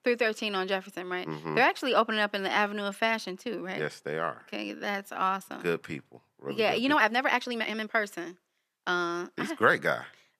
313 on Jefferson, right? Mm-hmm. They're actually opening up in the Avenue of Fashion too, right? Yes, they are. Okay, that's awesome. Good people. Really yeah, good you people. know I've never actually met him in person. Um uh, He's a great